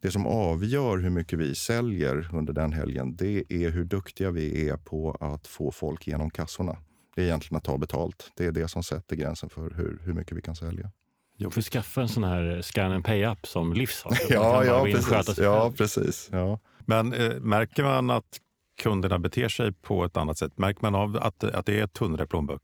det som avgör hur mycket vi säljer under den helgen, det är hur duktiga vi är på att få folk genom kassorna. Det är egentligen att ta betalt, det är det som sätter gränsen för hur, hur mycket vi kan sälja. Jag får vi skaffa en sån här Scan and Pay-app som Livs har, ja, att ja, ja, precis, ja, precis. Ja. Men eh, märker man att kunderna beter sig på ett annat sätt? Märker man av att, att det är 100